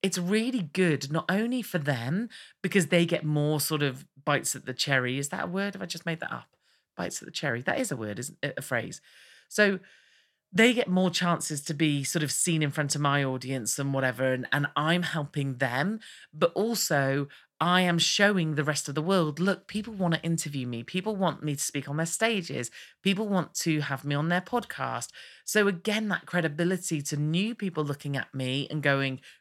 it's really good, not only for them, because they get more sort of bites at the cherry. Is that a word? Have I just made that up? Bites at the cherry. That is a word, isn't it? A phrase. So they get more chances to be sort of seen in front of my audience and whatever. And, and I'm helping them, but also, I am showing the rest of the world, look, people want to interview me. People want me to speak on their stages. People want to have me on their podcast. So, again, that credibility to new people looking at me and going,